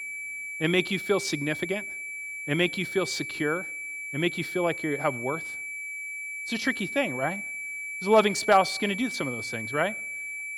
and make you feel significant, and make you feel secure, and make you feel like you have worth? It's a tricky thing, right? There's a loving spouse is gonna do some of those things, right?